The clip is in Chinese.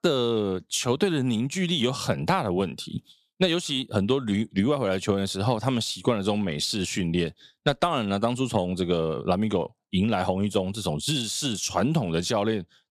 的球队的凝聚力有很大的问题。那尤其很多旅旅外回来球员的时候，他们习惯了这种美式训练。那当然了，当初从这个拉米狗迎来红衣中这种日式传统的教练